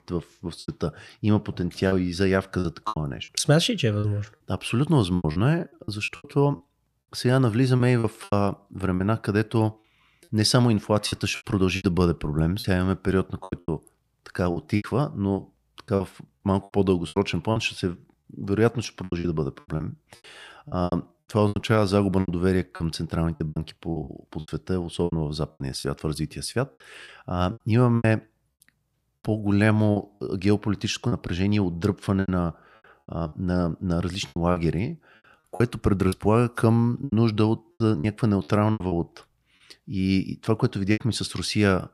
в, в света има потенциал и заявка за такова нещо. Смяташ ли, че е възможно? Абсолютно възможно е, защото сега навлизаме и в а, времена, където не само инфлацията ще продължи да бъде проблем. Сега имаме период, на който така отихва, но така в малко по-дългосрочен план ще се вероятно ще продължи да бъде проблем. А, това означава загуба на доверие към централните банки по, по света, особено в западния свят, в развития свят, а, имаме по-голямо геополитическо напрежение отдръпване на, а, на, на различни лагери, което предразполага към нужда от някаква неутрална валута. И, и това, което видяхме с Русия